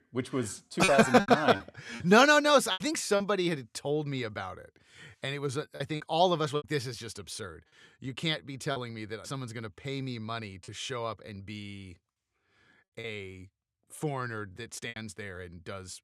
which was 2009. no, no, no. I think somebody had told me about it, and it was I think all of us were like this is just absurd. You can't be telling me that someone's going to pay me money to show up and be a foreigner that stands there and does